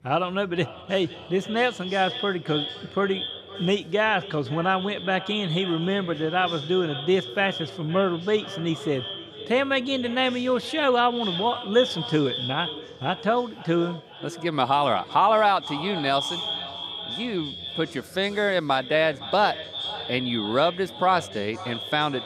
I don't know, but hey, this Nelson guy's pretty, cause pretty neat guy cause when I went back in, he remembered that I was doing a dispatches for Myrtle Beach, and he said. Tell me again the name of your show. I want to watch, listen to it. And I, I told it to him. Let's give him a holler out. Holler out to you, Nelson. You put your finger in my dad's butt and you rubbed his prostate and found it